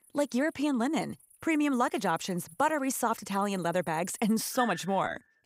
like European linen, premium luggage options, buttery soft Italian leather bags, and so much more.